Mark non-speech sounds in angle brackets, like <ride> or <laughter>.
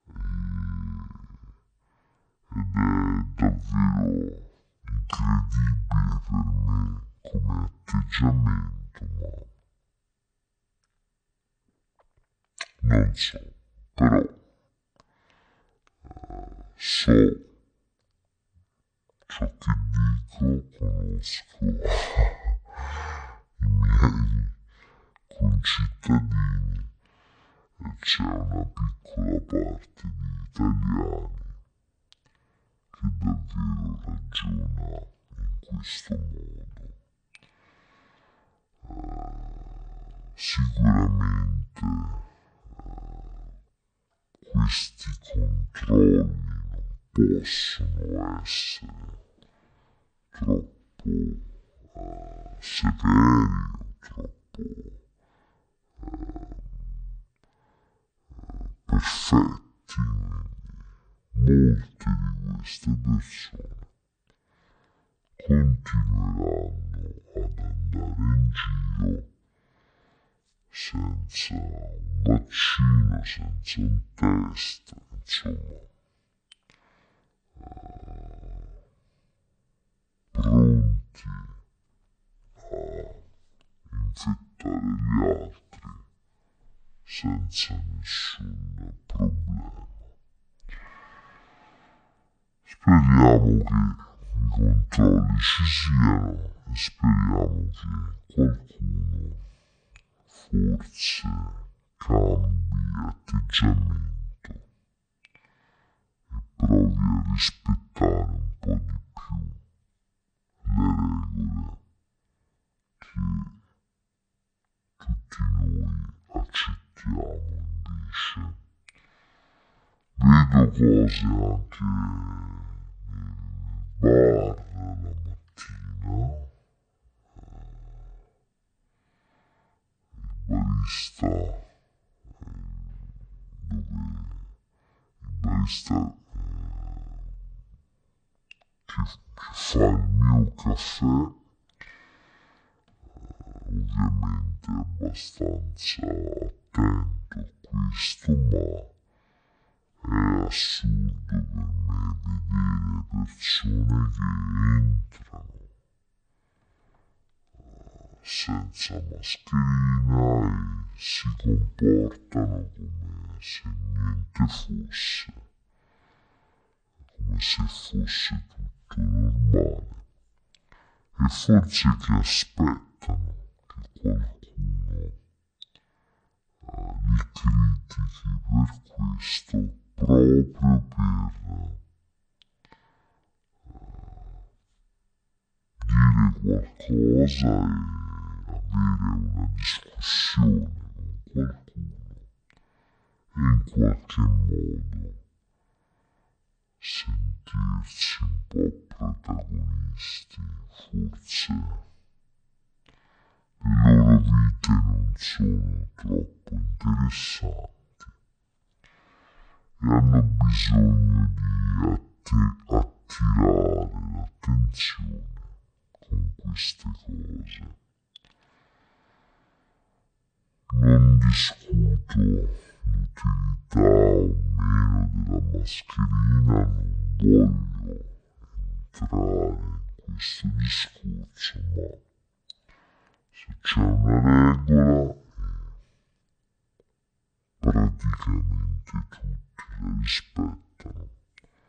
e, ed è davvero incredibile per me come atteggiamento ma non so però eh, so ciò che dico conosco <ride> i miei concittadini e c'è una piccola parte di italiani che davvero ragiona in questo modo eh, sicuramente eh, questi controlli non possono essere troppo uh, severi o troppo um, perfetti, quindi molte di queste persone continueranno ad andare in giro senza un vaccino, senza un test, insomma, uh, pronti a infettare gli altri senza nessun problema. Speriamo che i controlli ci siano e speriamo che qualcuno forse cambi atteggiamento e provi a rispettare un po' di più le regole che tutti noi accettiamo invece. Vedo cose anche nel bar la mattina, eh, il barista, il, dove, il barista eh, che, che fa il mio caffè eh, ovviamente è abbastanza attento a questo, ma è assurdo per me vedere persone che entrano senza mascherina e si comportano come se niente fosse, come se fosse tutto normale e forse che aspettano che qualcuno eh, li critichi per questo, proprio per eh, dire qualcosa e avere una discussione con qualcuno e in qualche modo sentirsi un po' protagonisti, forse le loro vite non sono troppo interessanti e hanno bisogno di atti- attirare l'attenzione. Con queste cose non discuto l'utilità o meno della mascherina, non voglio entrare in questo discorso. Ma se c'è una regola, eh, praticamente tutti la rispettano,